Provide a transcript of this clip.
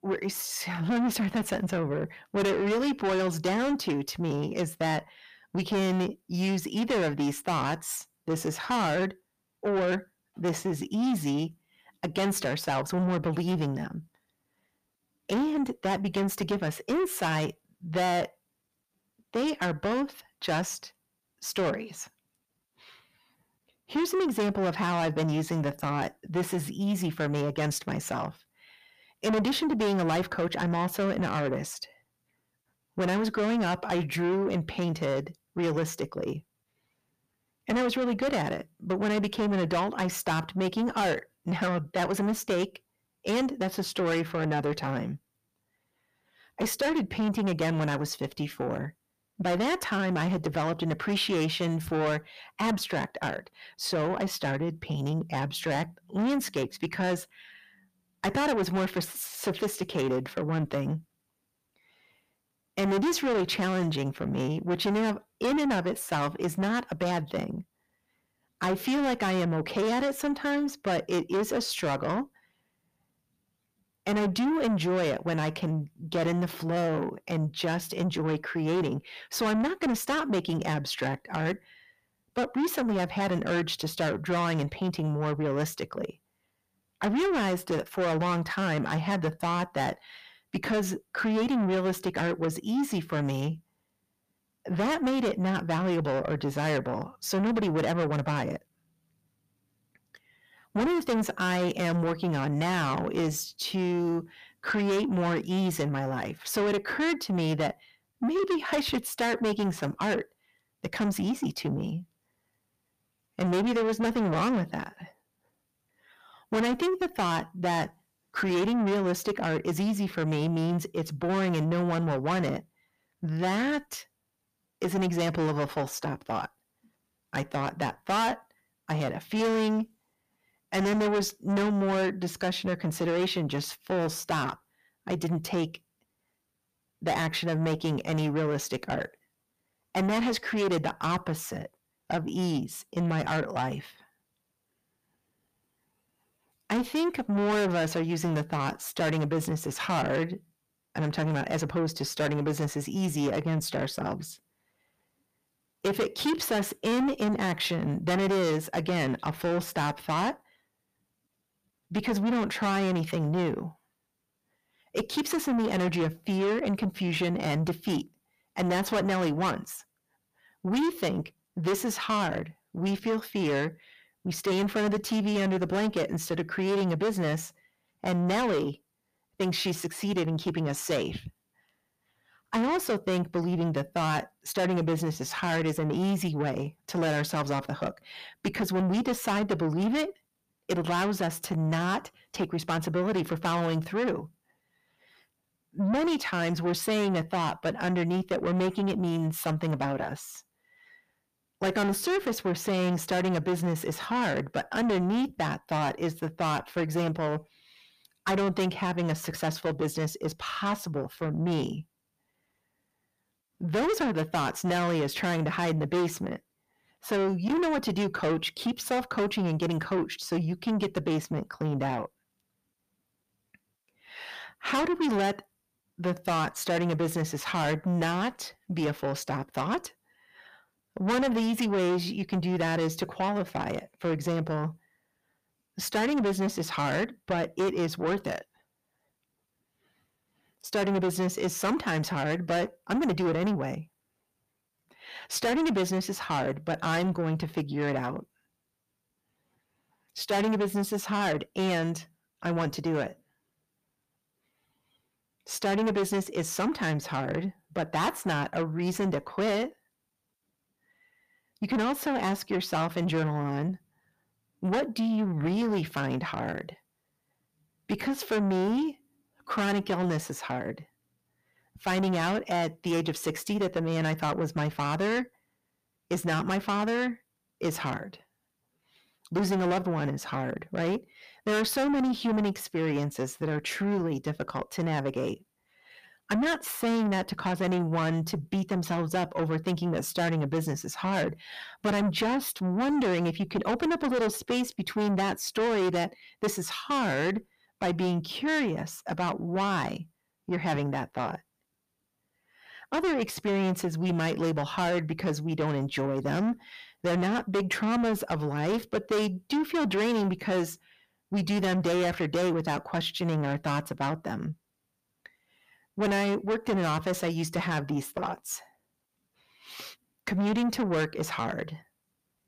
let me start that sentence over. What it really boils down to to me is that we can use either of these thoughts, this is hard or this is easy, against ourselves when we're believing them. And that begins to give us insight that they are both just stories. Here's an example of how I've been using the thought, this is easy for me, against myself. In addition to being a life coach, I'm also an artist. When I was growing up, I drew and painted realistically. And I was really good at it. But when I became an adult, I stopped making art. Now, that was a mistake. And that's a story for another time. I started painting again when I was 54. By that time, I had developed an appreciation for abstract art. So I started painting abstract landscapes because I thought it was more for s- sophisticated, for one thing. And it is really challenging for me, which in and, of, in and of itself is not a bad thing. I feel like I am okay at it sometimes, but it is a struggle. And I do enjoy it when I can get in the flow and just enjoy creating. So I'm not going to stop making abstract art. But recently I've had an urge to start drawing and painting more realistically. I realized that for a long time I had the thought that because creating realistic art was easy for me, that made it not valuable or desirable. So nobody would ever want to buy it. One of the things I am working on now is to create more ease in my life. So it occurred to me that maybe I should start making some art that comes easy to me. And maybe there was nothing wrong with that. When I think the thought that creating realistic art is easy for me means it's boring and no one will want it, that is an example of a full stop thought. I thought that thought, I had a feeling. And then there was no more discussion or consideration, just full stop. I didn't take the action of making any realistic art. And that has created the opposite of ease in my art life. I think more of us are using the thought starting a business is hard. And I'm talking about as opposed to starting a business is easy against ourselves. If it keeps us in inaction, then it is, again, a full stop thought. Because we don't try anything new. It keeps us in the energy of fear and confusion and defeat. And that's what Nellie wants. We think this is hard. We feel fear. We stay in front of the TV under the blanket instead of creating a business. And Nellie thinks she's succeeded in keeping us safe. I also think believing the thought starting a business is hard is an easy way to let ourselves off the hook because when we decide to believe it, it allows us to not take responsibility for following through. Many times we're saying a thought, but underneath it, we're making it mean something about us. Like on the surface, we're saying starting a business is hard, but underneath that thought is the thought, for example, I don't think having a successful business is possible for me. Those are the thoughts Nellie is trying to hide in the basement. So, you know what to do, coach. Keep self coaching and getting coached so you can get the basement cleaned out. How do we let the thought, starting a business is hard, not be a full stop thought? One of the easy ways you can do that is to qualify it. For example, starting a business is hard, but it is worth it. Starting a business is sometimes hard, but I'm going to do it anyway. Starting a business is hard, but I'm going to figure it out. Starting a business is hard, and I want to do it. Starting a business is sometimes hard, but that's not a reason to quit. You can also ask yourself and journal on what do you really find hard? Because for me, chronic illness is hard finding out at the age of 60 that the man i thought was my father is not my father is hard. Losing a loved one is hard, right? There are so many human experiences that are truly difficult to navigate. I'm not saying that to cause anyone to beat themselves up over thinking that starting a business is hard, but i'm just wondering if you can open up a little space between that story that this is hard by being curious about why you're having that thought. Other experiences we might label hard because we don't enjoy them. They're not big traumas of life, but they do feel draining because we do them day after day without questioning our thoughts about them. When I worked in an office, I used to have these thoughts Commuting to work is hard.